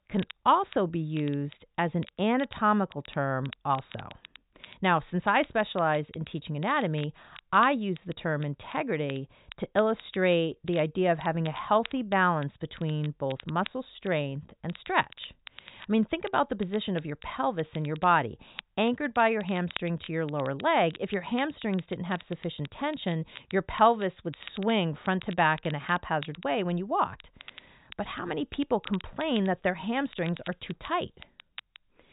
can also be used as an anatomical term, also. Now, since I specialize in teaching anatomy, I use the term integrity to illustrate the idea of having a healthy balance between both muscle strength and stretch. I mean, think about the position of your pelvis in your body. Anchored by your hamstring to your lower leg, if your hamstrings didn't have sufficient tension, your pelvis would swing front to back in a haphazard way when you walked. But how many people complain that their hamstrings are too tight?